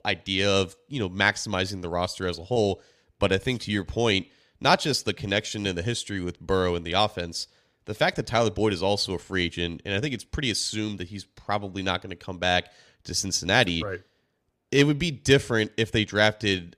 idea of you know maximizing the roster as a whole. But I think to your point, not just the connection and the history with Burrow and the offense. The fact that Tyler Boyd is also a free agent, and I think it's pretty assumed that he's probably not going to come back to Cincinnati, right. it would be different if they drafted